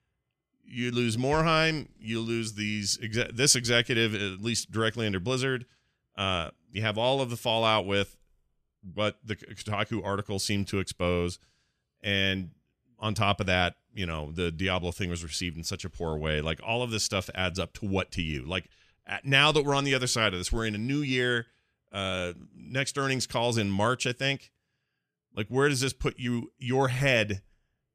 you lose Morheim, you lose these exe- this executive at least directly under Blizzard. Uh, you have all of the fallout with what the Kotaku article seemed to expose, and on top of that, you know the Diablo thing was received in such a poor way. Like all of this stuff adds up to what to you? Like at, now that we're on the other side of this, we're in a new year. Uh, next earnings calls in March, I think like where does this put you your head